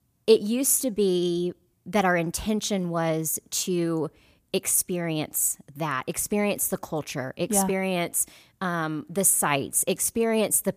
It used to be that our intention was to experience that, experience the culture, experience. Yeah. Um, the sites, experience the